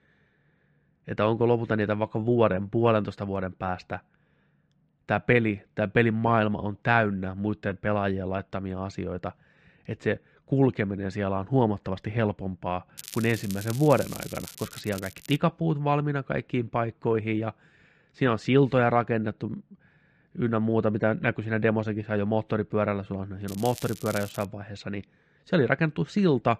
että onko lopulta niitä vaikka vuoden, puolentoista vuoden päästä, tämä peli, tämä pelin maailma on täynnä muiden pelaajien laittamia asioita, että se kulkeminen siellä on huomattavasti helpompaa kuin ensimmäisen vuoden aikana, koska siellä on kaikki tikapuut valmiina kaikkiin paikkoihin, ja siinä on siltoja rakennettu ynnä muuta, mitä näkyi siinä demosenkin, sä moottoripyörällä, sulla on, siinä, siinä on moottoripyörä jossain vaiheessa, niin siellä oli rakennettu silta,